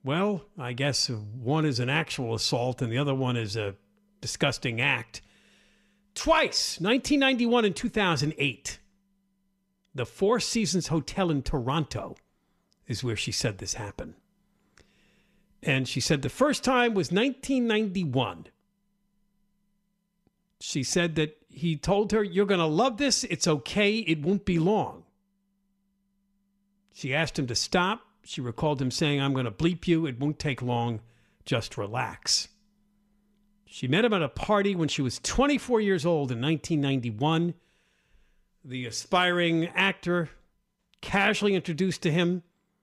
well, I guess one is an actual assault and the other one is a disgusting act. Twice, 1991 and 2008, the Four Seasons Hotel in Toronto is where she said this happened. And she said the first time was 1991. She said that he told her, You're going to love this. It's okay. It won't be long. She asked him to stop. She recalled him saying, I'm going to bleep you. It won't take long. Just relax. She met him at a party when she was 24 years old in 1991. The aspiring actor casually introduced to him,